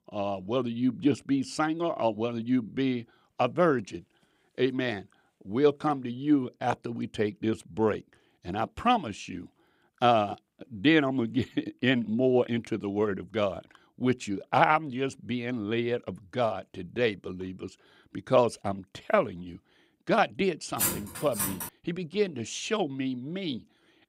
uh whether you just be single, or whether you be a virgin, Amen. We'll come to you after we take this break, and I promise you. Uh, then I'm gonna get in more into the Word of God with you. I'm just being led of God today, believers, because I'm telling you, God did something for me. He began to show me me,